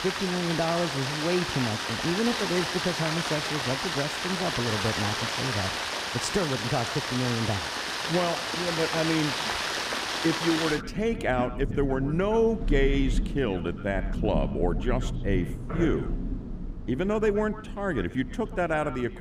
$50 million is way too much. And even if it is because homosexuals like to dress things up a little bit, and I can say that, it still wouldn't cost $50 million. Well, yeah, but I mean, if you were to take out, if there were no gays killed at that club or just a few, even though they weren't targeted, if you took that out of the